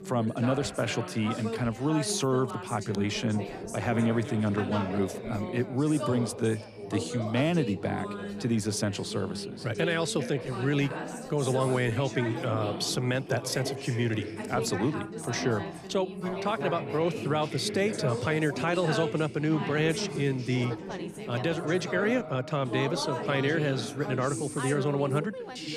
from another specialty and kind of really serve the population by having everything under one roof. Um, it really brings the the humanity back to these essential services. Right. And I also think it really goes a long way in helping uh, cement that sense of community. Absolutely. For sure. So we were talking about growth throughout the state. Uh, Pioneer Title has opened up a new branch in the uh, Desert Ridge area. Uh, Tom Davis of Pioneer has written an article for the Arizona 100